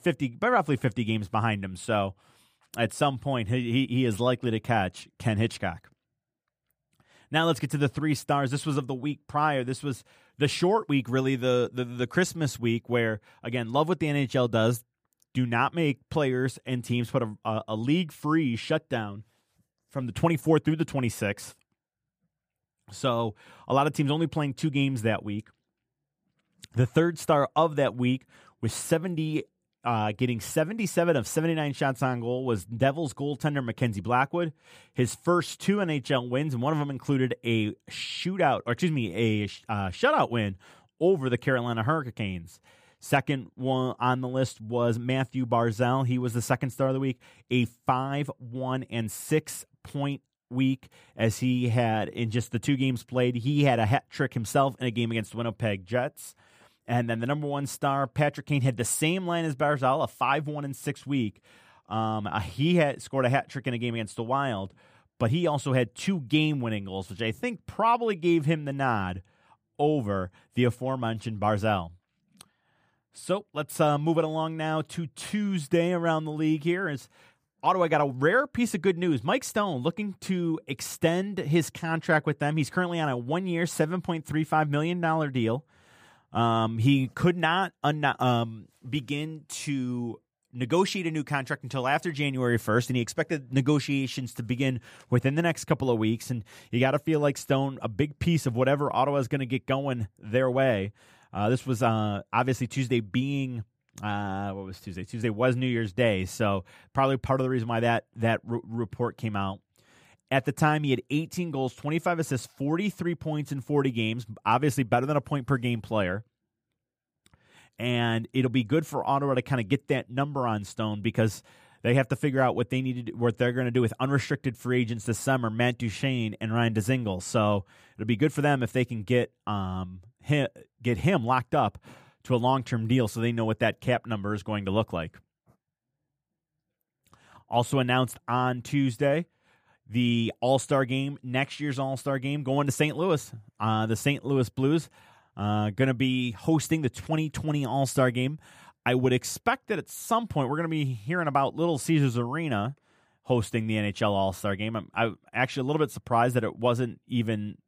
50, but roughly 50 games behind him. So at some point, he, he is likely to catch Ken Hitchcock. Now let's get to the three stars. This was of the week prior. This was the short week, really, the, the, the Christmas week, where, again, love what the NHL does. Do not make players and teams put a, a league free shutdown from the 24th through the 26th. So a lot of teams only playing two games that week. The third star of that week was 70, uh, getting seventy-seven of seventy-nine shots on goal was Devils goaltender Mackenzie Blackwood. His first two NHL wins, and one of them included a shootout, or excuse me, a sh- uh, shutout win over the Carolina Hurricanes. Second one on the list was Matthew Barzell. He was the second star of the week, a five-one and six-point week as he had in just the two games played. He had a hat trick himself in a game against Winnipeg Jets. And then the number one star, Patrick Kane, had the same line as Barzell, a 5 1 in six week. Um, he had scored a hat trick in a game against the Wild, but he also had two game winning goals, which I think probably gave him the nod over the aforementioned Barzell. So let's uh, move it along now to Tuesday around the league here. Is Ottawa I got a rare piece of good news. Mike Stone looking to extend his contract with them. He's currently on a one year, $7.35 million deal um he could not um begin to negotiate a new contract until after January 1st and he expected negotiations to begin within the next couple of weeks and you got to feel like stone a big piece of whatever Ottawa is going to get going their way uh this was uh obviously Tuesday being uh what was tuesday tuesday was new year's day so probably part of the reason why that that r- report came out at the time, he had 18 goals, 25 assists, 43 points in 40 games. Obviously, better than a point per game player, and it'll be good for Ottawa to kind of get that number on Stone because they have to figure out what they need to do, what they're going to do with unrestricted free agents this summer, Matt Duchesne and Ryan Dezingle. So it'll be good for them if they can get um him, get him locked up to a long term deal so they know what that cap number is going to look like. Also announced on Tuesday. The All Star Game, next year's All Star Game, going to St. Louis. Uh, the St. Louis Blues uh, going to be hosting the 2020 All Star Game. I would expect that at some point we're going to be hearing about Little Caesars Arena hosting the NHL All Star Game. I'm, I'm actually a little bit surprised that it wasn't even